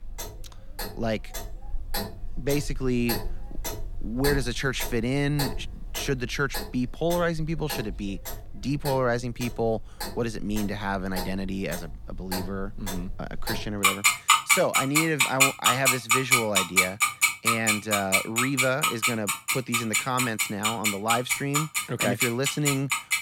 like basically. Where does a church fit in? Should the church be polarizing people? Should it be depolarizing people? What does it mean to have an identity as a, a believer, mm-hmm. a, a Christian, or whatever? So I need. A, I, I have this visual idea, and uh, Riva is going to put these in the comments now on the live stream. Okay. And if you're listening